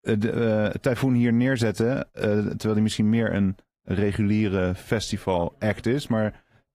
de uh, tyfoon hier neerzetten, uh, terwijl die misschien meer een reguliere festival act is. Maar